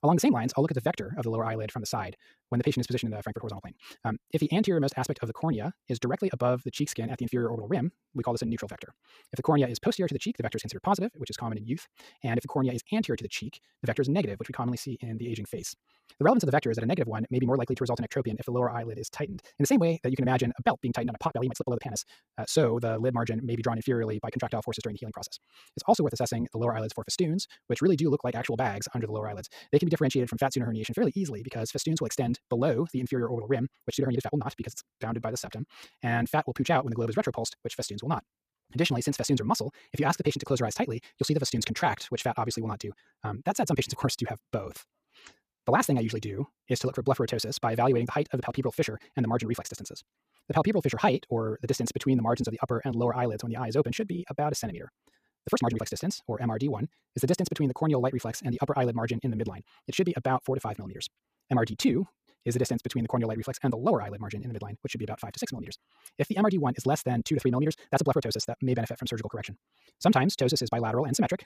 Along the same lines, I'll look at the vector of the lower eyelid from the side when the patient is positioned in the Frankfurt horizontal plane. Um, if the anterior most aspect of the cornea is directly above the cheek skin at the inferior orbital rim, we call this a neutral vector. If the cornea is posterior to the cheek, the vector is considered positive, which is common in youth. And if the cornea is anterior to the cheek, the vector is negative, which we commonly see in the aging face. The relevance of the vector is that a negative one may be more likely to result in ectropion if the lower eyelid is tightened. In the same way that you can imagine a belt being tightened on a pot belly might slip below the panis. Uh, so, the lid margin may be drawn inferiorly by contractile forces during the healing process. It's also worth assessing the lower eyelids for festoons, which really do look like actual bags under the lower eyelids. They can be differentiated from fat pseudoherniation fairly easily because festoons will extend below the inferior orbital rim, which pseudoherniated fat will not because it's bounded by the septum, and fat will pooch out when the globe is retropulsed, which festoons will not. Additionally, since festoons are muscle, if you ask the patient to close her eyes tightly, you'll see the festoons contract, which fat obviously will not do. Um, that said, some patients, of course, do have both. The last thing I usually do is to look for blepharoptosis by evaluating the height of the palpebral fissure and the margin reflex distances. The palpebral fissure height, or the distance between the margins of the upper and lower eyelids when the eye is open, should be about a centimeter. The first margin reflex distance, or MRD1, is the distance between the corneal light reflex and the upper eyelid margin in the midline. It should be about 4 to 5 millimeters. MRD2 is the distance between the corneal light reflex and the lower eyelid margin in the midline, which should be about 5 to 6 millimeters. If the MRD1 is less than 2 to 3 millimeters, that's a blepharotosis that may benefit from surgical correction sometimes ptosis is bilateral and symmetric